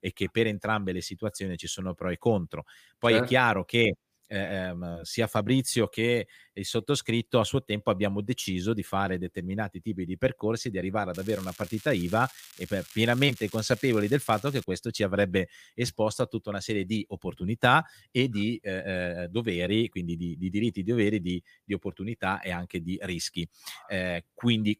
è che per entrambe le situazioni ci sono pro e contro. Poi cioè. è chiaro che Ehm, sia Fabrizio che il sottoscritto a suo tempo abbiamo deciso di fare determinati tipi di percorsi, di arrivare ad avere una partita IVA e pienamente consapevoli del fatto che questo ci avrebbe esposto a tutta una serie di opportunità e di eh, doveri, quindi di, di diritti, doveri, di doveri, di opportunità e anche di rischi. Eh, quindi